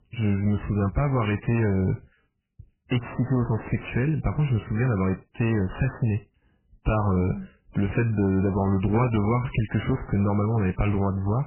Je, je me souviens pas avoir été euh, excité au sens sexuel. Par contre, je me souviens d'avoir été euh, fasciné par euh, le fait de, d'avoir le droit de voir quelque chose que normalement on n'avait pas le droit de